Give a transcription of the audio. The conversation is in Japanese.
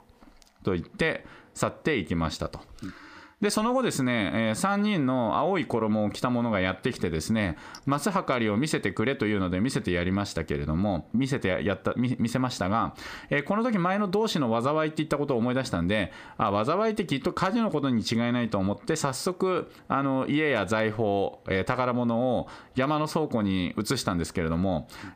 と言って去って行きましたと。で、その後ですね、えー、3人の青い衣を着た者がやってきてですね、マスハカを見せてくれというので見せてやりましたけれども、見せてやった、見せましたが、えー、この時前の同志の災いって言ったことを思い出したんであ、災いってきっと火事のことに違いないと思って、早速、あの、家や財宝、えー、宝物を山の倉庫に移したんですけれども